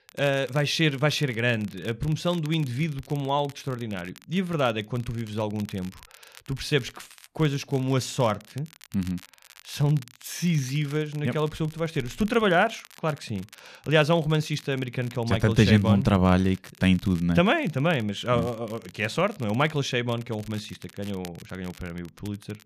vais, ser, vais ser grande, a promoção do indivíduo como algo extraordinário. E a verdade é que quando tu vives algum tempo, tu percebes que f- coisas como a sorte uhum. são decisivas naquela yep. pessoa que tu vais ter. Se tu trabalhares, claro que sim. Aliás, há um romancista americano que é o Se Michael é tanta Shabon. Que tem bom trabalho e que tem tudo, não é? Também, também, mas é. Ó, ó, ó, que é a sorte, não é? O Michael Chabon, que é um romancista que ganhou, já ganhou o prémio Pulitzer,